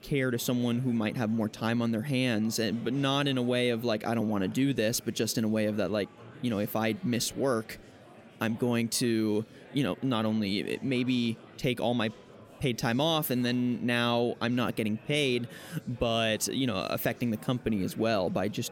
care to someone who might have more time on their hands, and but not in a way of like I don't want to do this, but just in a way of that like you know if I miss work, I'm going to you know not only maybe take all my paid time off, and then now I'm not getting paid, but you know affecting the company as well by just